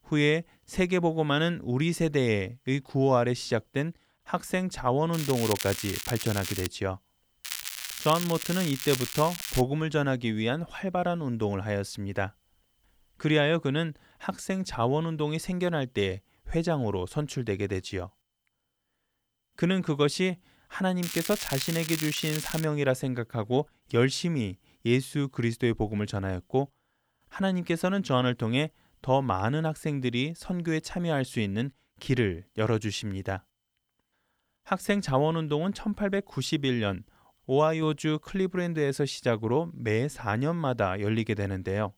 후에 세계 복음하는 우리 세대의 구호 아래 시작된 학생 자원 운동으로까지 발전하게 되지요. 존 모트는 이때부터 복음을 전하기 위한 활발한 운동을 하였습니다. 그리하여 그는 학생 자원 운동이 생겨날 때에 회장으로 선출되게 되지요. 그는 그것이 하나님께서 자신에게 주신 사명이라 생각하고 열심히 예수 그리스도의 복음을 전하였고 하나님께서는 저한을 통해 더 많은 학생들이 선교에 참여할 수 있는 길을 열어주십니다. 학생 자원운동은 1891년 오하이오주 클리브랜드에서 시작으로 매 4년마다 열리게 되는데요.